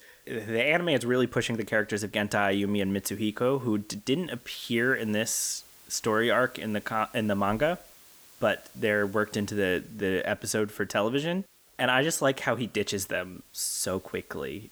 the anime is really pushing the characters of Genta, Ayumi and Mitsuhiko, who d- didn't appear in this story arc in the, co- in the manga, but they're worked into the-, the episode for television. And I just like how he ditches them so quickly.